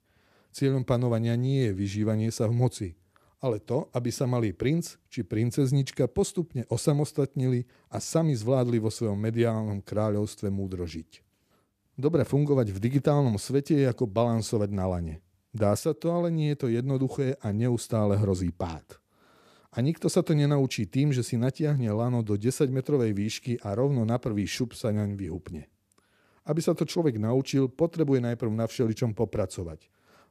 Cieľom panovania nie je vyžívanie sa v moci, ale to, aby sa malý princ či princeznička postupne osamostatnili a sami zvládli vo svojom mediálnom kráľovstve múdro žiť. Dobre fungovať v digitálnom svete je ako balansovať na lane. Dá sa to, ale nie je to jednoduché a neustále hrozí pád. A nikto sa to nenaučí tým, že si natiahne lano do 10-metrovej výšky a rovno na prvý šup sa naň vyhupne. Aby sa to človek naučil, potrebuje najprv na všeličom popracovať.